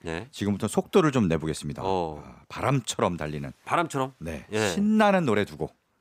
네. 지금부터 속도를 좀 내보겠습니다. 어. 바람처럼 달리는. 바람처럼? 네. 네. 신나는 노래 두고.